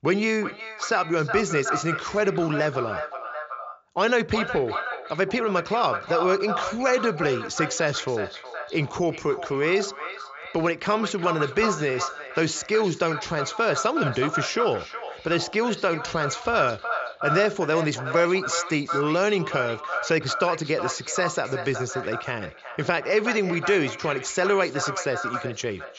when you set up your own business, it's an incredible leveler. I know people, I've had people in my club that were incredibly successful in corporate careers. But when it comes to running a business, those skills don't transfer. Some of them do, for sure. But those skills don't transfer. And therefore, they're on this very steep learning curve so they can start to get the success out of the business that they can. In fact, everything we do is try and accelerate the success that you can achieve.